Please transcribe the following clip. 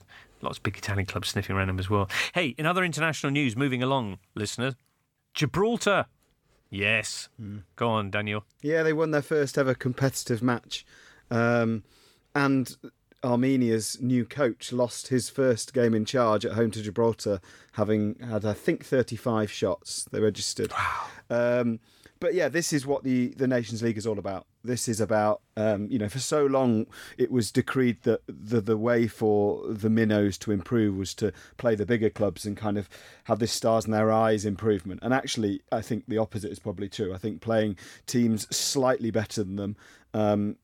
lots of big Italian clubs sniffing around them as well. Hey, in other international news, moving along, listeners Gibraltar. Yes. Mm. Go on, Daniel. Yeah, they won their first ever competitive match. Um, and Armenia's new coach lost his first game in charge at home to Gibraltar, having had, I think, 35 shots they registered. Wow. Um, but yeah, this is what the, the Nations League is all about. This is about, um, you know, for so long it was decreed that the the way for the minnows to improve was to play the bigger clubs and kind of have the stars in their eyes improvement. And actually, I think the opposite is probably true. I think playing teams slightly better than them um,